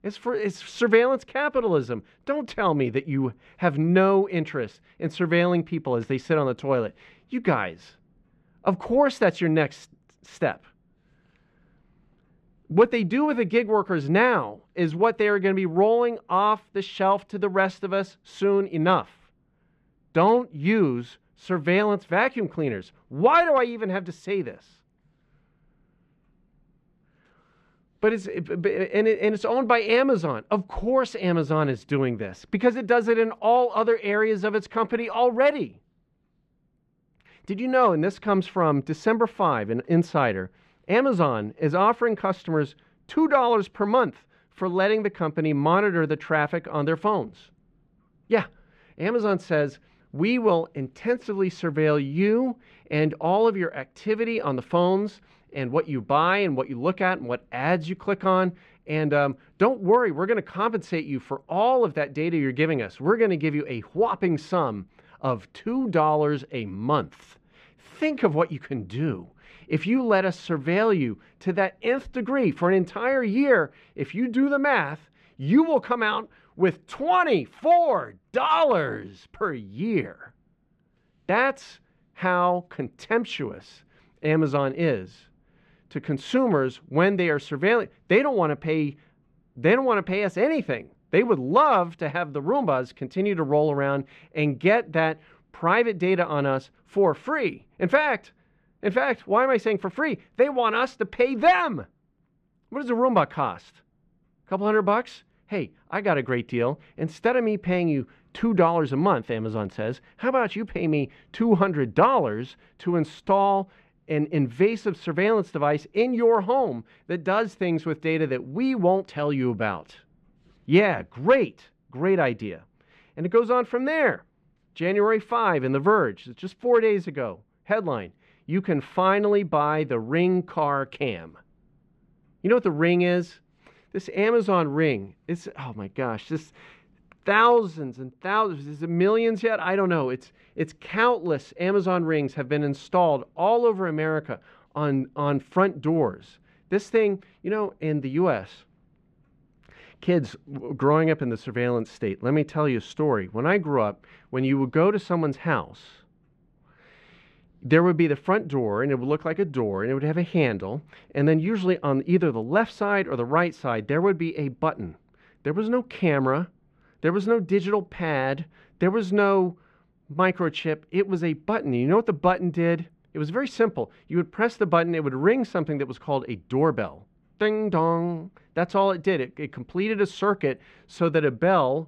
It's, for, it's surveillance capitalism. Don't tell me that you have no interest in surveilling people as they sit on the toilet. You guys, of course, that's your next step. What they do with the gig workers now is what they are going to be rolling off the shelf to the rest of us soon enough. Don't use surveillance vacuum cleaners. Why do I even have to say this? But it's and it's owned by Amazon. Of course, Amazon is doing this because it does it in all other areas of its company already. Did you know? And this comes from December five, an insider. Amazon is offering customers two dollars per month for letting the company monitor the traffic on their phones. Yeah, Amazon says. We will intensively surveil you and all of your activity on the phones and what you buy and what you look at and what ads you click on. And um, don't worry, we're going to compensate you for all of that data you're giving us. We're going to give you a whopping sum of $2 a month. Think of what you can do if you let us surveil you to that nth degree for an entire year. If you do the math, you will come out. With twenty-four dollars per year. That's how contemptuous Amazon is to consumers when they are surveilling. They don't want to pay, they don't want to pay us anything. They would love to have the Roombas continue to roll around and get that private data on us for free. In fact, in fact, why am I saying for free? They want us to pay them. What does a Roomba cost? A couple hundred bucks? Hey, I got a great deal. Instead of me paying you $2 a month, Amazon says, how about you pay me $200 to install an invasive surveillance device in your home that does things with data that we won't tell you about? Yeah, great. Great idea. And it goes on from there. January 5 in The Verge, just four days ago. Headline You can finally buy the Ring Car Cam. You know what the Ring is? This Amazon ring—it's oh my gosh! This thousands and thousands—is it millions yet? I don't know. It's it's countless Amazon rings have been installed all over America on on front doors. This thing, you know, in the U.S. Kids growing up in the surveillance state. Let me tell you a story. When I grew up, when you would go to someone's house there would be the front door and it would look like a door and it would have a handle and then usually on either the left side or the right side there would be a button there was no camera there was no digital pad there was no microchip it was a button you know what the button did it was very simple you would press the button it would ring something that was called a doorbell ding dong that's all it did it, it completed a circuit so that a bell